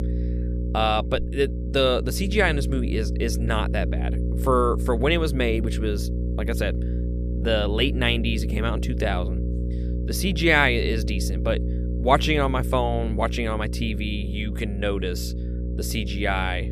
Uh but it, the the CGI in this movie is is not that bad. For for when it was made, which was like I said, the late nineties, it came out in two thousand. The CGI is decent, but watching it on my phone, watching it on my TV, you can notice the CGI